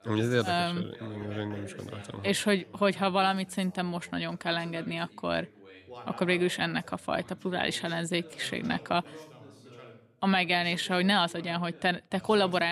Ami az érdekes, hogy um, én nem is gondoltam. És hogy, hogyha a... valamit szerintem most nagyon kell engedni, akkor, akkor végül is ennek a fajta plurális ellenzékiségnek a a megjelenése, hogy ne az adjál, hogy te, te